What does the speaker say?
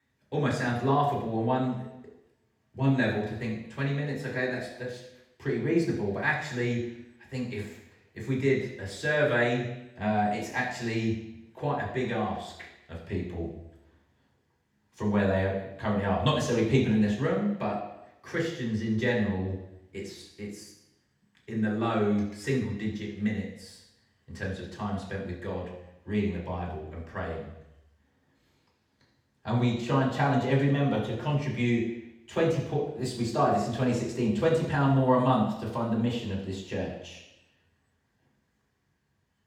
almost sounds laughable on one, one level to think 20 minutes okay that's that's pretty reasonable but actually i think if if we did a survey uh, it's actually quite a big ask of people from where they are currently are—not necessarily people in this room, but Christians in general—it's it's in the low single-digit minutes in terms of time spent with God, reading the Bible, and praying. And we try and challenge every member to contribute twenty. Po- this We started this in 2016. Twenty pound more a month to fund the mission of this church